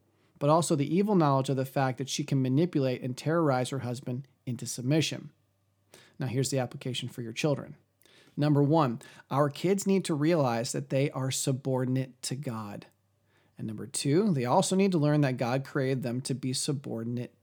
but also the evil knowledge of the fact that she can manipulate and terrorize her husband into submission. Now, here's the application for your children. Number one, our kids need to realize that they are subordinate to God. And number two, they also need to learn that God created them to be subordinate